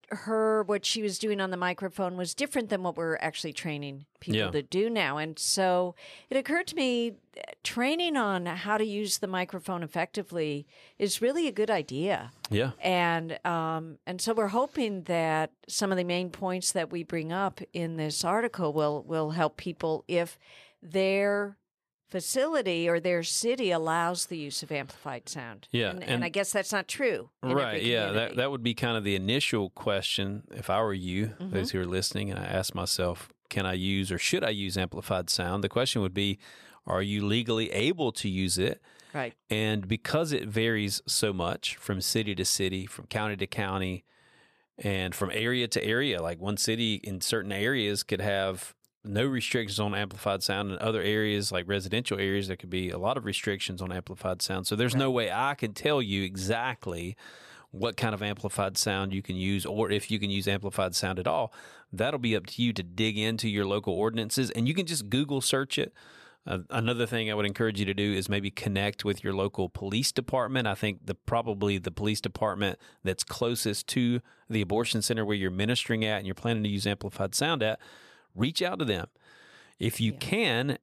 her what she was doing on the microphone was different than what we're actually training people yeah. to do now and so it occurred to me training on how to use the microphone effectively is really a good idea yeah and um, and so we're hoping that some of the main points that we bring up in this article will will help people if they're Facility or their city allows the use of amplified sound. Yeah. And, and, and I guess that's not true. In right. Every yeah. That, that would be kind of the initial question. If I were you, mm-hmm. those who are listening, and I asked myself, can I use or should I use amplified sound? The question would be, are you legally able to use it? Right. And because it varies so much from city to city, from county to county, and from area to area, like one city in certain areas could have. No restrictions on amplified sound in other areas like residential areas. There could be a lot of restrictions on amplified sound, so there's right. no way I can tell you exactly what kind of amplified sound you can use or if you can use amplified sound at all. That'll be up to you to dig into your local ordinances and you can just Google search it. Uh, another thing I would encourage you to do is maybe connect with your local police department. I think the probably the police department that's closest to the abortion center where you're ministering at and you're planning to use amplified sound at. Reach out to them if you yeah. can